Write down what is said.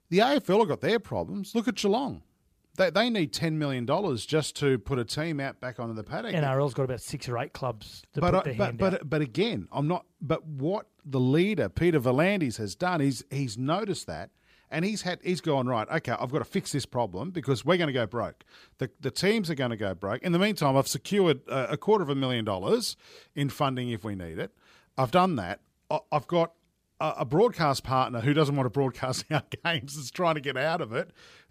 The AFL have got their problems. Look at Geelong. They need ten million dollars just to put a team out back onto the paddock. NRL's got about six or eight clubs. to But put I, their but hand but but again, I'm not. But what the leader Peter Velandis, has done is he's noticed that, and he's had he's gone right. Okay, I've got to fix this problem because we're going to go broke. The the teams are going to go broke. In the meantime, I've secured a, a quarter of a million dollars in funding if we need it. I've done that. I, I've got. A broadcast partner who doesn't want to broadcast our games is trying to get out of it.